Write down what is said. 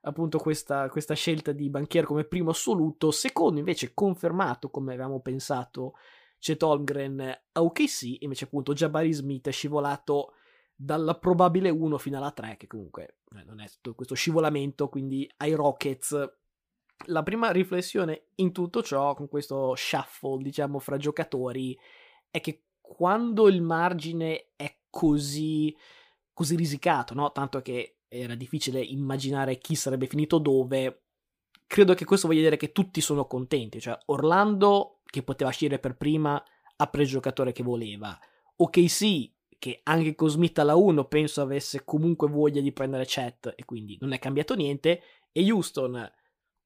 appunto questa, questa scelta di Banchier come primo assoluto, secondo invece confermato come avevamo pensato Holmgren a OKC, okay, sì, invece appunto Già Barry Smith è scivolato dalla probabile 1 fino alla 3, che comunque eh, non è tutto questo scivolamento, quindi ai Rockets. La prima riflessione in tutto ciò, con questo shuffle diciamo fra giocatori, è che quando il margine è così, così risicato: no? tanto che era difficile immaginare chi sarebbe finito dove. Credo che questo voglia dire che tutti sono contenti. cioè Orlando che poteva uscire per prima ha preso il giocatore che voleva, OkC che anche con Smith alla 1 penso avesse comunque voglia di prendere Chet e quindi non è cambiato niente, e Houston.